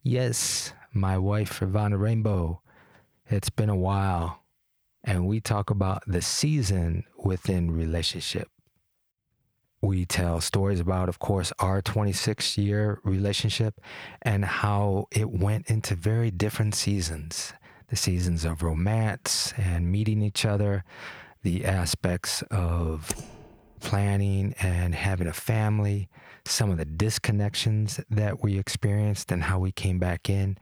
yes my wife ivana rainbow it's been a while and we talk about the season within relationship we tell stories about of course our 26 year relationship and how it went into very different seasons the seasons of romance and meeting each other, the aspects of planning and having a family, some of the disconnections that we experienced and how we came back in.